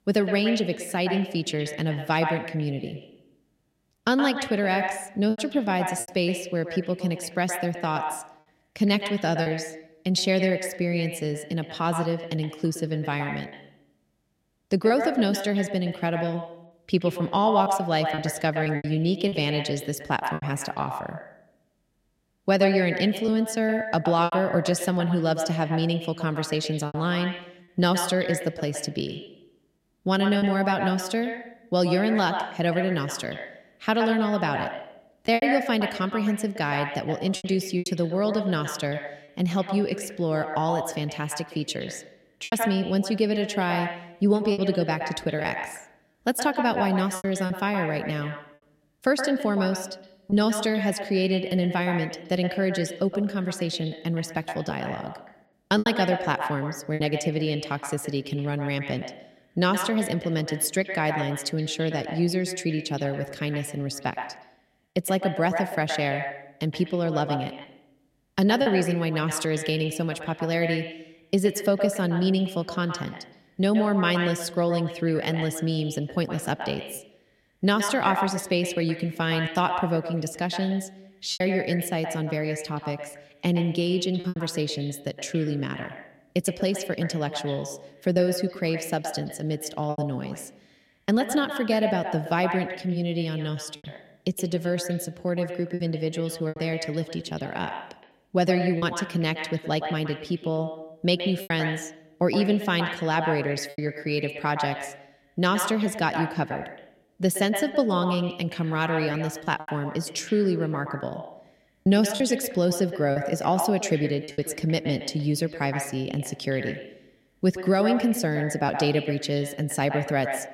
with a range of exciting features and a vibrant community Unlike TwitterX, Nostr provides a space where people can express their thoughts, connect with others, and share their experiences in a positive and inclusive environment. The growth of Nostr has been incredible. People from all walks of life are discovering the unique advantages this platform has to offer. Whether you're an influencer, a blogger, or just someone who loves to have meaningful conversations online, Nostr is the place to be. Want to know more about Nostr? Well, you're in luck. Head over to Nostr. How to learn all about it? There, you'll find a comprehensive guide that will introduce you to the world of Noster and help you explore all its fantastic features. Trust me, once you give it a try, you won't be able to go back to Twitter X. Let's talk about why Noster is on fire right now. First and foremost, Noster has created an environment that encourages open conversation and respectful dialogue. Unlike other platforms where negativity and toxicity can run rampant, noster has implemented strict guidelines to ensure that users treat each other with kindness and respect it's like a breath of fresh air and people are loving it another reason why noster is gaining so much popularity is its focus on meaningful content no more mindless scrolling through endless memes and pointless updates noster offers a space where you can find thought-provoking discussions share your insights on various topics and engage in conversations that truly matter it's a place for intellectuals, for those who crave substance amidst all the noise. And let's not forget about the vibrant community on Nostr. It's a diverse and supportive group of individuals who are there to lift each other up. Whether you want to connect with like minded people, make new friends, or even find collaborators for your creative projects, Nostr has got you covered. The sense of belonging and camaraderie on this platform is truly remarkable noster's explosive growth is also attributed to its commitment to user privacy and security with growing concerns about data breaches and cyber threats